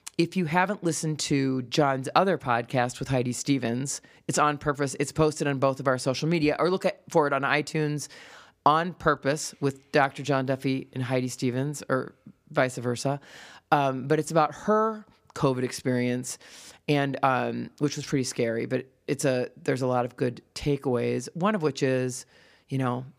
if you haven't listened to John's other podcast with Heidi Stevens, it's on purpose. It's posted on both of our social media, or look at, for it on iTunes on purpose with Dr. John Duffy and Heidi Stevens, or vice versa. Um, but it's about her. Covid experience, and um, which was pretty scary. But it's a there's a lot of good takeaways. One of which is, you know,